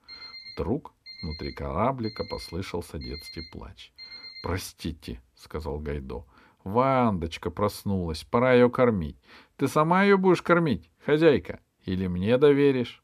Вдруг внутри кораблика послышался детский плач. — Простите, — сказал Гайдо, — Вандочка проснулась, пора ее кормить. Ты сама ее будешь кормить, хозяйка, или мне